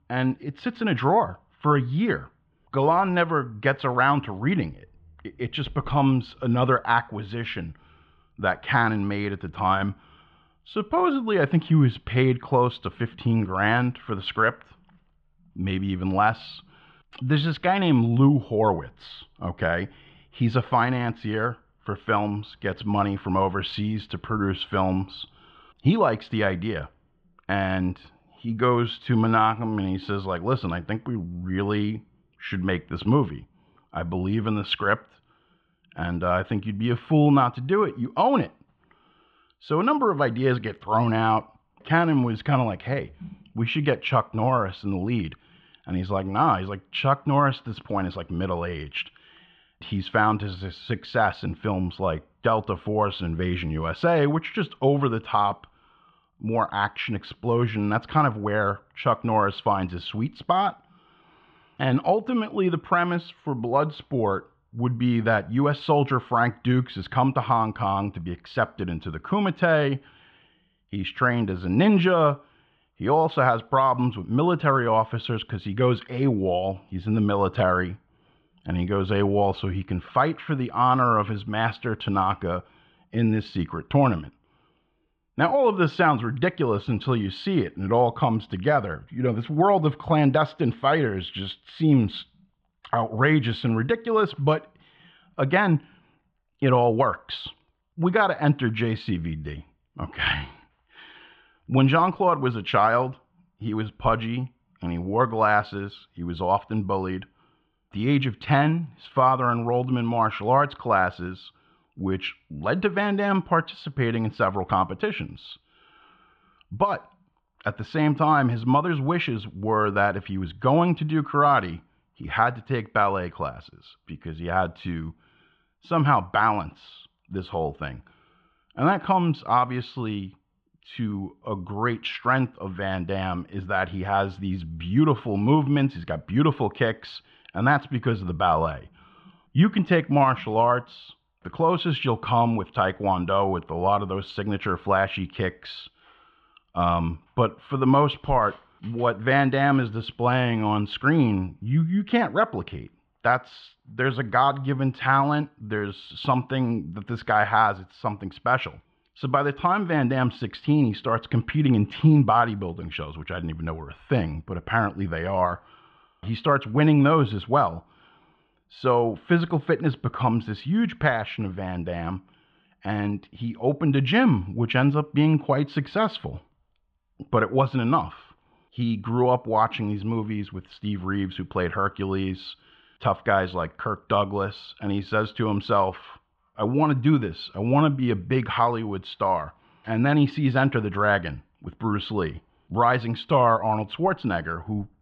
And it sits in a drawer for a year. Galan never gets around to reading it. It just becomes another acquisition that Cannon made at the time. Supposedly, I think he was paid close to 15 grand for the script. Maybe even less. There's this guy named Lou Horwitz, okay? He's a financier for films. Gets money from overseas to produce films. He likes the idea. And... He goes to Menachem and he says, "Like, listen, I think we really should make this movie. I believe in the script, and uh, I think you'd be a fool not to do it. You own it." So a number of ideas get thrown out. Cannon was kind of like, "Hey, we should get Chuck Norris in the lead," and he's like, "Nah." He's like, "Chuck Norris at this point is like middle aged. He's found his success in films like Delta Force, and Invasion USA, which just over the top." More action explosion. That's kind of where Chuck Norris finds his sweet spot. And ultimately, the premise for Blood Sport would be that U.S. soldier Frank Dukes has come to Hong Kong to be accepted into the Kumite. He's trained as a ninja. He also has problems with military officers because he goes AWOL. He's in the military and he goes AWOL so he can fight for the honor of his master Tanaka in this secret tournament. Now, all of this sounds ridiculous until you see it and it all comes together. You know, this world of clandestine fighters just seems outrageous and ridiculous, but again, it all works. We got to enter JCVD, okay? When Jean Claude was a child, he was pudgy and he wore glasses. He was often bullied. At the age of 10, his father enrolled him in martial arts classes which led to van dam participating in several competitions but at the same time his mother's wishes were that if he was going to do karate he had to take ballet classes because he had to somehow balance this whole thing and that comes obviously to a great strength of van dam is that he has these beautiful movements he's got beautiful kicks and that's because of the ballet you can take martial arts the closest you'll come with taekwondo with a lot of those signature flashy kicks um, but for the most part what van damme is displaying on screen you, you can't replicate that's there's a god-given talent there's something that this guy has it's something special so by the time van damme's 16 he starts competing in teen bodybuilding shows which i didn't even know were a thing but apparently they are he starts winning those as well so, physical fitness becomes this huge passion of Van Damme, and he opened a gym, which ends up being quite successful. But it wasn't enough. He grew up watching these movies with Steve Reeves, who played Hercules, tough guys like Kirk Douglas, and he says to himself, I want to do this. I want to be a big Hollywood star. And then he sees Enter the Dragon with Bruce Lee. Rising star Arnold Schwarzenegger, who